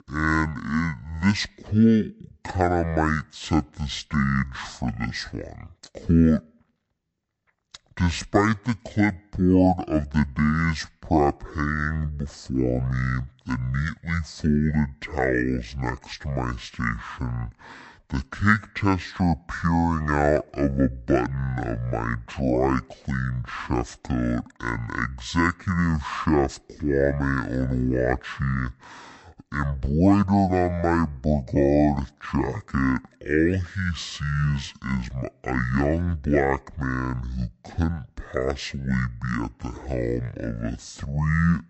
And it, this quote kind of might set the stage for this one. Quote, Despite the clipboard of the day's prep hanging before me, the neatly folded towels next to my station, the cake tester peering out of a button of my dry, clean chef coat, and executive chef Kwame Onuachi, embroidered on my Brigard jacket, all he sees is a young black man who couldn't possibly be at the helm of a